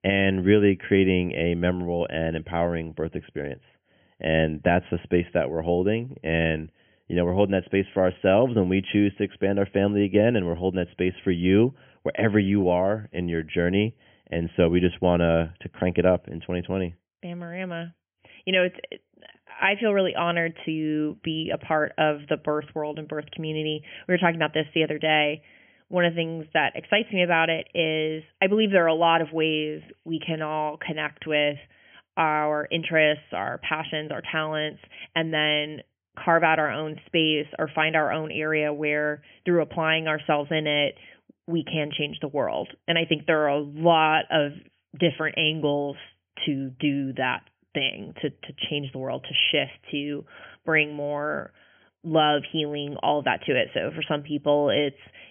and really creating a memorable and empowering birth experience and that's the space that we're holding and you know we're holding that space for ourselves and we choose to expand our family again and we're holding that space for you wherever you are in your journey and so we just want to crank it up in 2020 bamorama you know it's it, i feel really honored to be a part of the birth world and birth community we were talking about this the other day one of the things that excites me about it is i believe there are a lot of ways we can all connect with our interests our passions our talents and then carve out our own space or find our own area where through applying ourselves in it we can change the world. And I think there are a lot of different angles to do that thing, to to change the world, to shift, to bring more love, healing, all of that to it. So for some people, it's